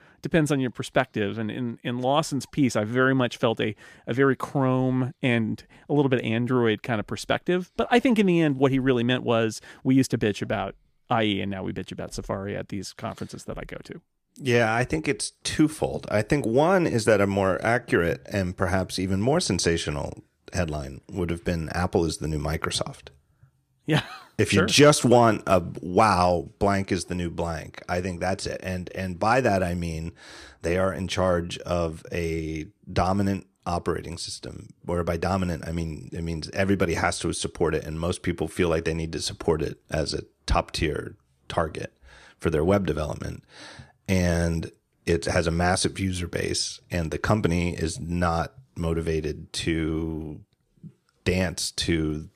Depends on your perspective. And in, in Lawson's piece, I very much felt a, a very Chrome and a little bit Android kind of perspective. But I think in the end, what he really meant was we used to bitch about IE and now we bitch about Safari at these conferences that I go to. Yeah, I think it's twofold. I think one is that a more accurate and perhaps even more sensational headline would have been Apple is the new Microsoft. Yeah. If sure. you just want a wow, blank is the new blank. I think that's it. And and by that I mean they are in charge of a dominant operating system. Where by dominant I mean it means everybody has to support it and most people feel like they need to support it as a top-tier target for their web development. And it has a massive user base and the company is not motivated to dance to